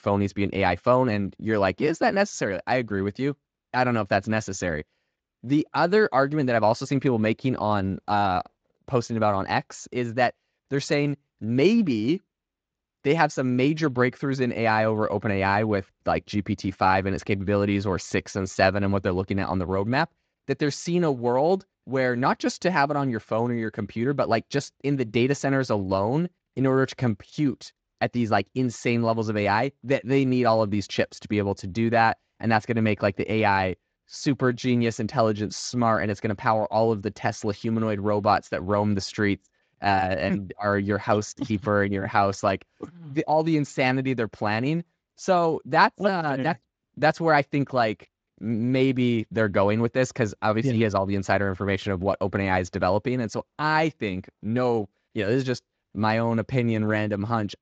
phone needs to be an AI phone. And you're like, is that necessary? I agree with you. I don't know if that's necessary. The other argument that I've also seen people making on uh, posting about on X is that they're saying maybe they have some major breakthroughs in AI over open AI with like GPT five and its capabilities or six and seven and what they're looking at on the roadmap, that they're seeing a world where not just to have it on your phone or your computer, but like just in the data centers alone, in order to compute at these like insane levels of AI, that they need all of these chips to be able to do that. And that's gonna make like the AI super genius intelligent smart and it's going to power all of the tesla humanoid robots that roam the streets uh, and are your housekeeper in your house like the, all the insanity they're planning so that's uh, that's that's where i think like maybe they're going with this because obviously yeah. he has all the insider information of what open ai is developing and so i think no you know this is just my own opinion random hunch